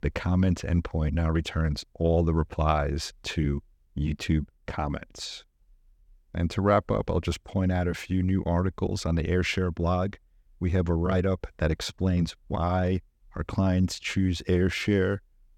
the comments endpoint now returns all the replies to YouTube comments. And to wrap up, I'll just point out a few new articles on the Airshare blog. We have a write up that explains why. Our clients choose Airshare